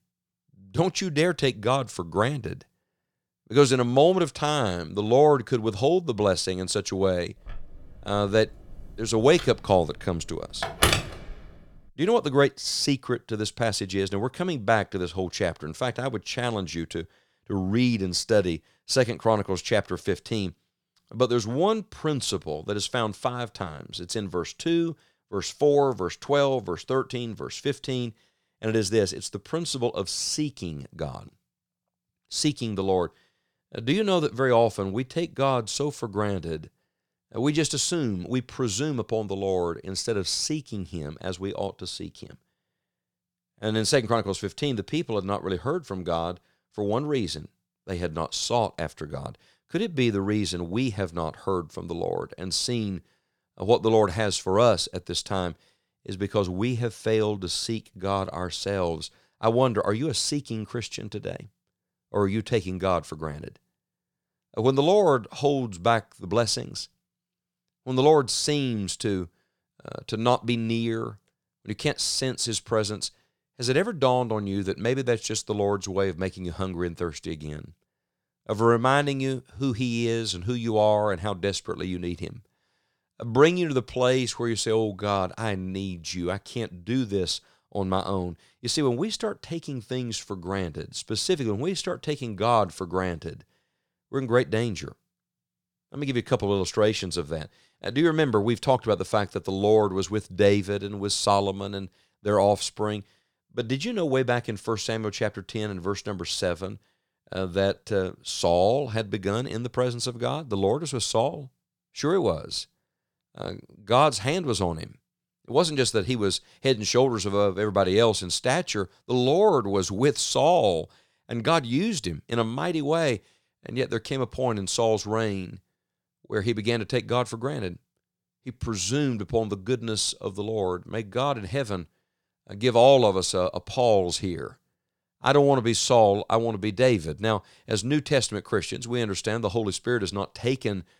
don't you dare take god for granted because in a moment of time the lord could withhold the blessing in such a way uh, that there's a wake-up call that comes to us do you know what the great secret to this passage is now we're coming back to this whole chapter in fact i would challenge you to, to read and study 2 chronicles chapter 15 but there's one principle that is found five times it's in verse 2 verse 4 verse 12 verse 13 verse 15 and it is this it's the principle of seeking God, seeking the Lord. Do you know that very often we take God so for granted that we just assume, we presume upon the Lord instead of seeking Him as we ought to seek Him? And in 2 Chronicles 15, the people had not really heard from God for one reason they had not sought after God. Could it be the reason we have not heard from the Lord and seen what the Lord has for us at this time? is because we have failed to seek god ourselves i wonder are you a seeking christian today or are you taking god for granted when the lord holds back the blessings when the lord seems to uh, to not be near when you can't sense his presence has it ever dawned on you that maybe that's just the lord's way of making you hungry and thirsty again of reminding you who he is and who you are and how desperately you need him bring you to the place where you say oh god i need you i can't do this on my own you see when we start taking things for granted specifically when we start taking god for granted we're in great danger let me give you a couple of illustrations of that uh, do you remember we've talked about the fact that the lord was with david and with solomon and their offspring but did you know way back in first samuel chapter 10 and verse number 7 uh, that uh, saul had begun in the presence of god the lord was with saul sure he was uh, God's hand was on him. It wasn't just that he was head and shoulders above everybody else in stature. The Lord was with Saul, and God used him in a mighty way. And yet there came a point in Saul's reign where he began to take God for granted. He presumed upon the goodness of the Lord. May God in heaven give all of us a, a pause here. I don't want to be Saul, I want to be David. Now, as New Testament Christians, we understand the Holy Spirit is not taken